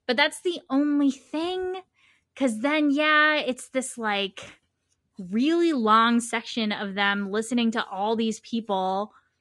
But that's the only thing, because then yeah, it's this like really long section of them listening to all these people